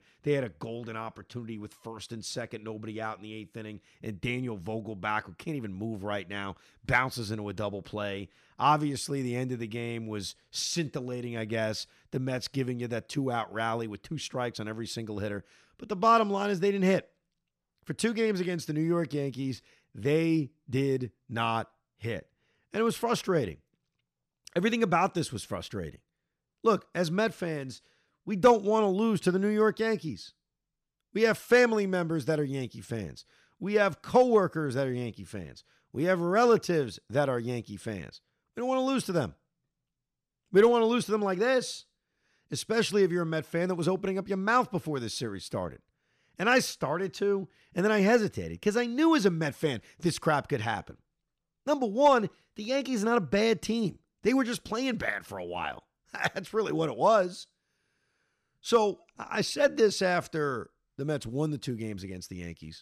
they had a golden opportunity with first and second nobody out in the eighth inning and Daniel Vogel back, who can't even move right now bounces into a double play obviously the end of the game was scintillating I guess the Mets giving you that two out rally with two strikes on every single hitter but the bottom line is they didn't hit for two games against the New York Yankees, they did not hit. And it was frustrating. Everything about this was frustrating. Look, as Met fans, we don't want to lose to the New York Yankees. We have family members that are Yankee fans, we have coworkers that are Yankee fans, we have relatives that are Yankee fans. We don't want to lose to them. We don't want to lose to them like this, especially if you're a Met fan that was opening up your mouth before this series started. And I started to, and then I hesitated because I knew as a Met fan this crap could happen. Number one, the Yankees are not a bad team. They were just playing bad for a while. That's really what it was. So I said this after the Mets won the two games against the Yankees.